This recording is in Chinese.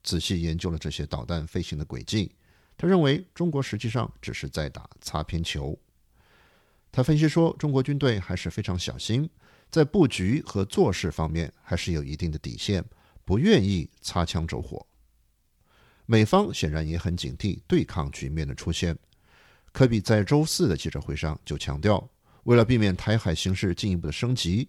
仔细研究了这些导弹飞行的轨迹，他认为中国实际上只是在打擦边球。他分析说，中国军队还是非常小心，在布局和做事方面还是有一定的底线，不愿意擦枪走火。美方显然也很警惕对抗局面的出现。科比在周四的记者会上就强调，为了避免台海形势进一步的升级